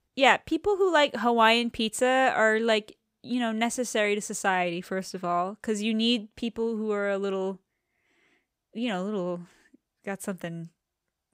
Yeah, people who like Hawaiian pizza are like you know necessary to society first of all because you need people who are a little you know a little got something